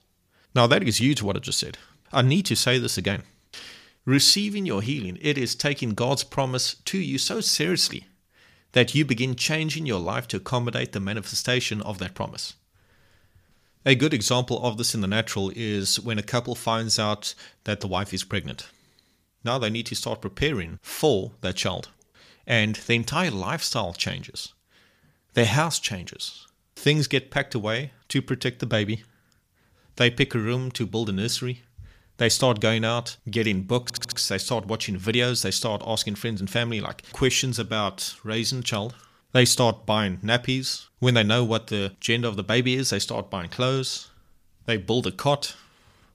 Now that is huge to what I just said. I need to say this again. receiving your healing, it is taking God's promise to you so seriously that you begin changing your life to accommodate the manifestation of that promise. A good example of this in the natural is when a couple finds out that the wife is pregnant now they need to start preparing for their child and the entire lifestyle changes their house changes things get packed away to protect the baby they pick a room to build a nursery they start going out getting books they start watching videos they start asking friends and family like questions about raising a the child they start buying nappies when they know what the gender of the baby is they start buying clothes they build a cot